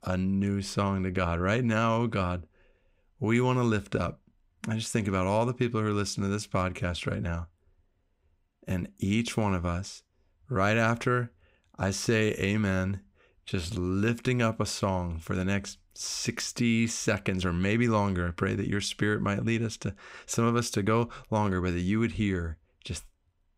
a new song to God right now oh God we want to lift up I just think about all the people who are listening to this podcast right now and each one of us right after I say amen just lifting up a song for the next 60 seconds or maybe longer I pray that your spirit might lead us to some of us to go longer whether you would hear just